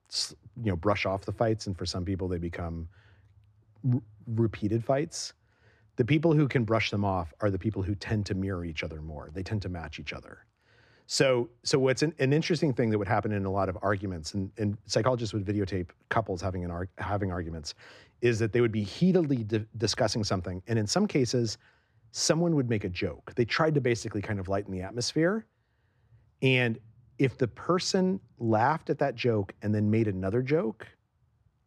know brush off the fights and for some people they become r- repeated fights the people who can brush them off are the people who tend to mirror each other more they tend to match each other so so what's an, an interesting thing that would happen in a lot of arguments and, and psychologists would videotape couples having an ar- having arguments is that they would be heatedly di- discussing something and in some cases someone would make a joke they tried to basically kind of lighten the atmosphere and if the person laughed at that joke and then made another joke